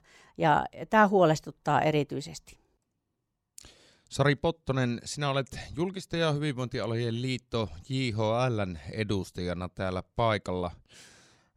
Ja tämä huolestuttaa erityisesti. Sari Pottonen, sinä olet julkisten ja hyvinvointialojen liitto JHL edustajana täällä paikalla.